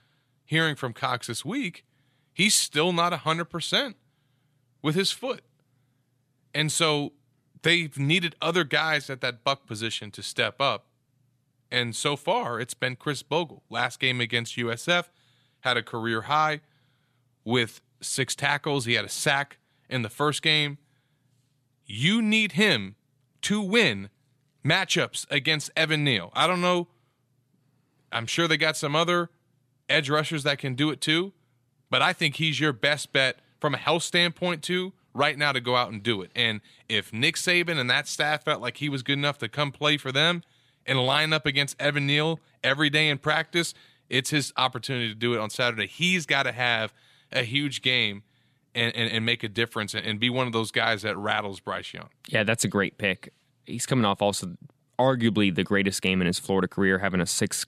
hearing from Cox this week, he's still not 100%. With his foot. And so they've needed other guys at that buck position to step up. And so far, it's been Chris Bogle. Last game against USF had a career high with six tackles. He had a sack in the first game. You need him to win matchups against Evan Neal. I don't know. I'm sure they got some other edge rushers that can do it too, but I think he's your best bet. From a health standpoint too, right now to go out and do it. And if Nick Saban and that staff felt like he was good enough to come play for them and line up against Evan Neal every day in practice, it's his opportunity to do it on Saturday. He's gotta have a huge game and, and, and make a difference and, and be one of those guys that rattles Bryce Young. Yeah, that's a great pick. He's coming off also arguably the greatest game in his Florida career, having a six